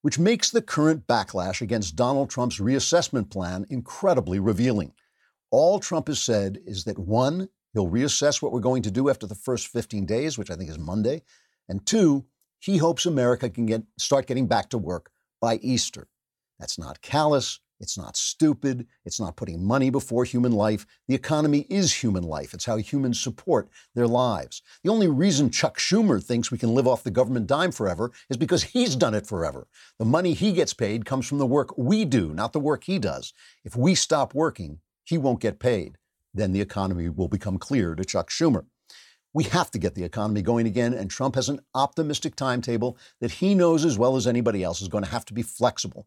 Which makes the current backlash against Donald Trump's reassessment plan incredibly revealing. All Trump has said is that one, he'll reassess what we're going to do after the first 15 days, which I think is Monday, and two, he hopes America can get, start getting back to work by Easter. That's not callous. It's not stupid. It's not putting money before human life. The economy is human life. It's how humans support their lives. The only reason Chuck Schumer thinks we can live off the government dime forever is because he's done it forever. The money he gets paid comes from the work we do, not the work he does. If we stop working, he won't get paid. Then the economy will become clear to Chuck Schumer. We have to get the economy going again, and Trump has an optimistic timetable that he knows as well as anybody else is going to have to be flexible.